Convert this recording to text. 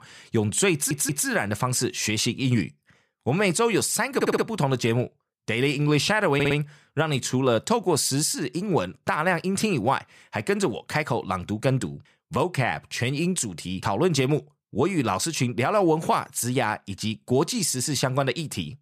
，用最自然的方式学习英语。我们每周有三个不同的节目：Daily English Shadowing，让你除了透过时事英文大量音听以外，还跟着我开口朗读跟读；Vocab 全英主题讨论节目，我与老师群聊聊文化、职涯以及国际时事相关的议题。